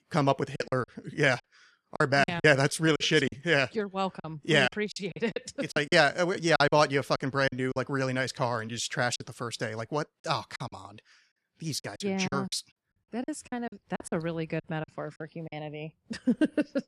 come up with Hitler. Yeah, our bad. Yeah, yeah that's really shitty. Yeah, you're welcome. Yeah, we appreciate it. it's like, yeah, yeah. I bought you a fucking brand new, like, really nice car, and you just trashed it the first day. Like, what? Oh, come on. These guys are yeah. jerks. That is kind of that's a really good metaphor for humanity.